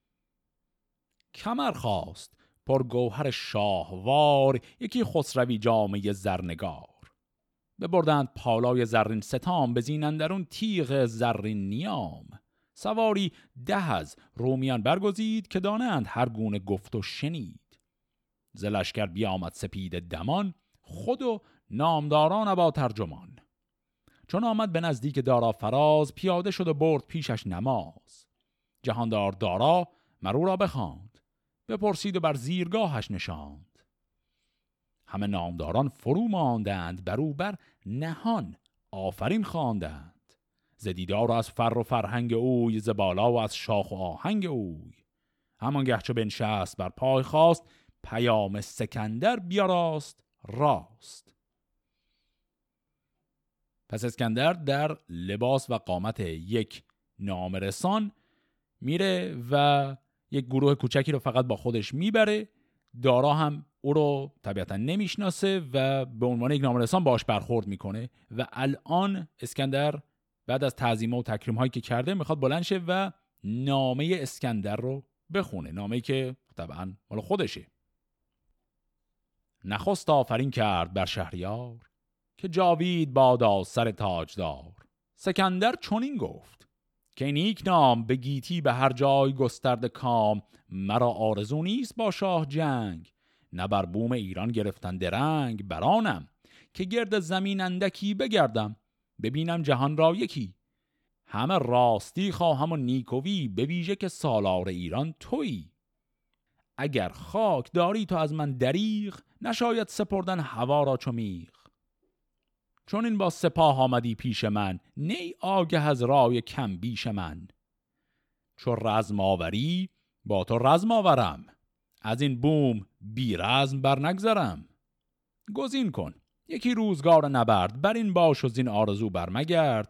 کمر خواست پر گوهر شاهوار یکی خسروی جامعه زرنگار ببردند پالای زرین ستام بزینند در درون تیغ زرین نیام سواری ده از رومیان برگزید که دانند هر گونه گفت و شنید زلشکر بیامد سپید دمان خود و نامداران با ترجمان چون آمد به نزدیک دارا فراز پیاده شد و برد پیشش نماز جهاندار دارا مرو را بخاند بپرسید و بر زیرگاهش نشاند همه نامداران فرو ماندند بر بر نهان آفرین خواندند ز دیدار از فر و فرهنگ اوی ز بالا و از شاخ و آهنگ اوی همان گه چو بنشست بر پای خواست پیام سکندر بیاراست راست, راست. پس اسکندر در لباس و قامت یک نامرسان میره و یک گروه کوچکی رو فقط با خودش میبره دارا هم او رو طبیعتا نمیشناسه و به عنوان یک نامرسان باش برخورد میکنه و الان اسکندر بعد از تعظیم و تکریم هایی که کرده میخواد بلند شه و نامه اسکندر رو بخونه نامه که طبعا مال خودشه نخست آفرین کرد بر شهریار که جاوید بادا سر تاجدار سکندر چونین گفت که نیک نام به گیتی به هر جای گسترد کام مرا آرزو نیست با شاه جنگ نه بر بوم ایران گرفتن درنگ برانم که گرد زمین اندکی بگردم ببینم جهان را یکی همه راستی خواهم و نیکوی به ویژه که سالار ایران توی اگر خاک داری تو از من دریغ نشاید سپردن هوا را چومیخ چون این با سپاه آمدی پیش من نی آگه از رای کم بیش من چون رزم آوری با تو رزم آورم از این بوم بی رزم بر نگذرم گزین کن یکی روزگار نبرد بر این باش و زین آرزو